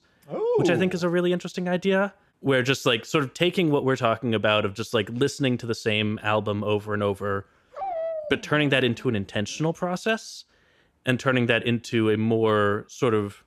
Oh. Which I think is a really interesting idea. Where just like sort of taking what we're talking about of just like listening to the same album over and over, but turning that into an intentional process and turning that into a more sort of